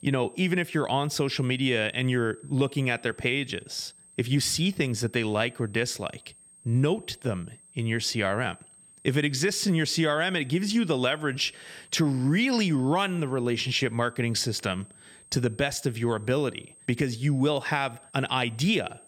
you know, even if you're on social media and you're looking at their pages, if you see things that they like or dislike, note them in your CRM. If it exists in your CRM, it gives you the leverage to really run the relationship marketing system to the best of your ability because you will have an idea